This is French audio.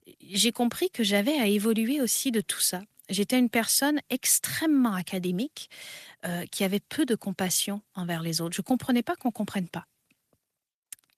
j'ai compris que j'avais à évoluer aussi de tout ça. J'étais une personne extrêmement académique euh, qui avait peu de compassion envers les autres. Je ne comprenais pas qu'on ne comprenne pas.